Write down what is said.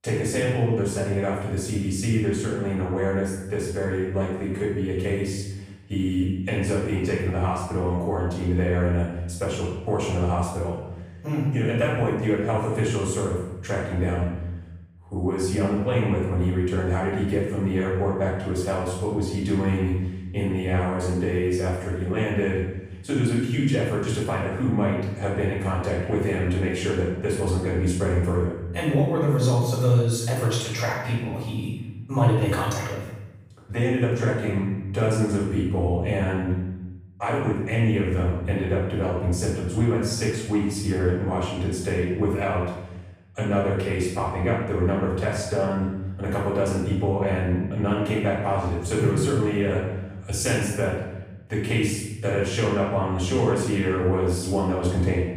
take a sample. they're sending it off to the CDC. There's certainly an awareness that this very likely could be a case. He ends up being taken to the hospital and quarantined there in a special portion of the hospital. Hmm. You know at that point, you have health officials sort of tracking down who was he on the plane with when he returned? How did he get from the airport back to his house? What was he doing? in the hours and days after he landed so there was a huge effort just to find out who might have been in contact with him to make sure that this wasn't going to be spreading further and what were the results of those efforts to track people he might have been in contact with they ended up tracking dozens of people and i don't believe any of them ended up developing symptoms we went 6 weeks here in washington state without another case popping up there were a number of tests done on a couple dozen people and none came back positive so mm-hmm. there was certainly a a sense that the case that had shown up on the shores here was one that was contained